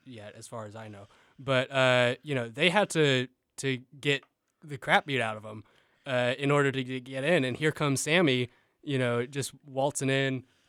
yet, as far as I know. But uh, you know, they had to to get the crap beat out of him. Uh, in order to get in and here comes Sammy, you know, just waltzing in